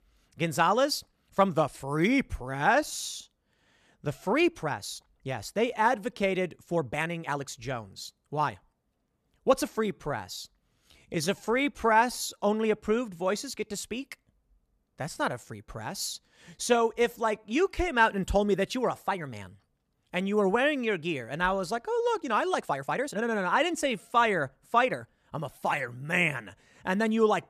Gonzalez from the free press, the free press. Yes, they advocated for banning Alex Jones. Why? What's a free press? Is a free press only approved voices get to speak? That's not a free press. So if like you came out and told me that you were a fireman and you were wearing your gear and i was like oh look you know i like firefighters no no no no, no. i didn't say fire fighter i'm a fireman and then you like